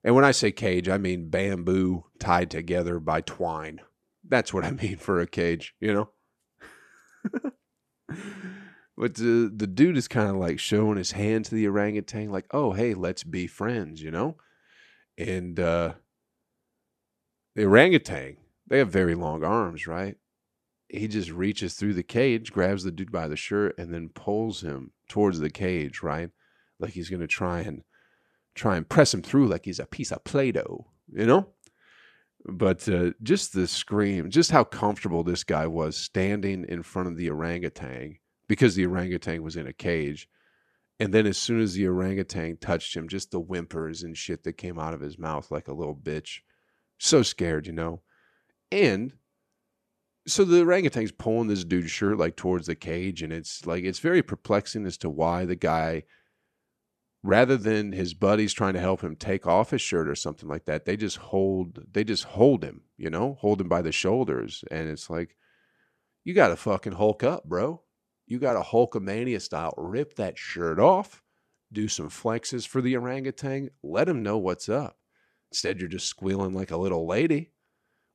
and when i say cage i mean bamboo tied together by twine that's what i mean for a cage you know but the, the dude is kind of like showing his hand to the orangutan like oh hey let's be friends you know and uh the orangutan they have very long arms right he just reaches through the cage grabs the dude by the shirt and then pulls him towards the cage right like he's gonna try and Try and press him through like he's a piece of Play Doh, you know? But uh, just the scream, just how comfortable this guy was standing in front of the orangutan because the orangutan was in a cage. And then as soon as the orangutan touched him, just the whimpers and shit that came out of his mouth like a little bitch. So scared, you know? And so the orangutan's pulling this dude's shirt like towards the cage. And it's like, it's very perplexing as to why the guy. Rather than his buddies trying to help him take off his shirt or something like that, they just hold. They just hold him, you know, hold him by the shoulders, and it's like, you got to fucking hulk up, bro. You got to mania style, rip that shirt off, do some flexes for the orangutan, let him know what's up. Instead, you're just squealing like a little lady,